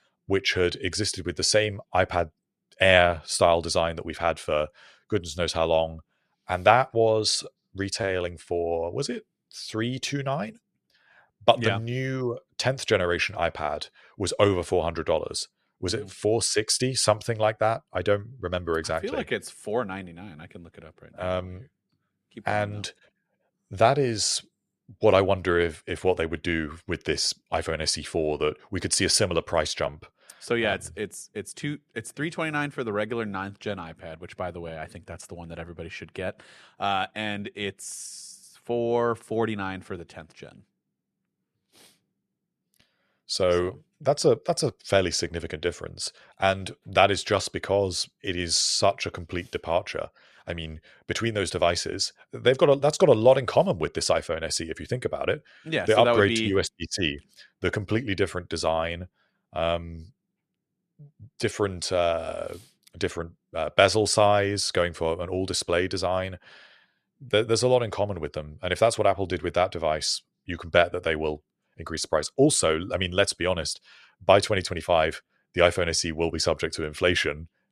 which had existed with the same iPad air style design that we've had for goodness knows how long and that was retailing for was it 329 but yeah. the new 10th generation ipad was over $400 was mm-hmm. it 460 something like that i don't remember exactly i feel like it's 499 i can look it up right now um, Keep that and up. that is what i wonder if, if what they would do with this iphone se4 that we could see a similar price jump So yeah, it's it's it's two it's three twenty nine for the regular ninth gen iPad, which by the way I think that's the one that everybody should get, Uh, and it's four forty nine for the tenth gen. So So. that's a that's a fairly significant difference, and that is just because it is such a complete departure. I mean, between those devices, they've got that's got a lot in common with this iPhone SE, if you think about it. Yeah, the upgrade to USB C, the completely different design. Different, uh, different uh, bezel size, going for an all-display design. There's a lot in common with them, and if that's what Apple did with that device, you can bet that they will increase the price. Also, I mean, let's be honest: by 2025, the iPhone SE will be subject to inflation,